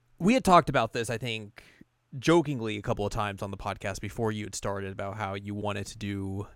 we had talked about this I think jokingly a couple of times on the podcast before you had started about how you wanted to do